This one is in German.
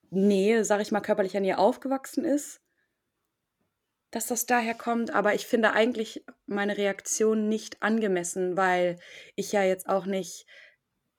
Nähe, sag ich mal, körperlich an ihr aufgewachsen ist, dass das daher kommt, aber ich finde eigentlich meine Reaktion nicht angemessen, weil ich ja jetzt auch nicht,